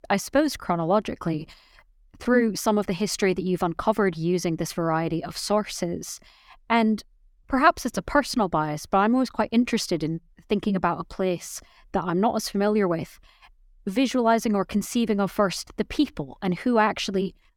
I suppose, chronologically through some of the history that you've uncovered using this variety of sources. And perhaps it's a personal bias, but I'm always quite interested in thinking about a place that I'm not as familiar with, visualizing or conceiving of first the people and who actually.